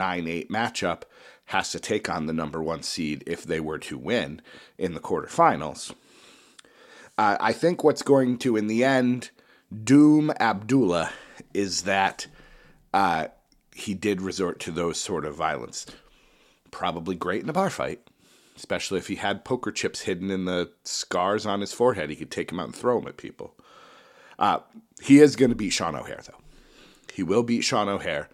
9-8 matchup has to take on the number one seed if they were to win in the quarterfinals. Uh, I think what's going to, in the end, doom Abdullah is that uh, he did resort to those sort of violence. Probably great in a bar fight, especially if he had poker chips hidden in the scars on his forehead. He could take them out and throw them at people. Uh, he is going to beat Sean O'Hare, though. He will beat Sean O'Hare.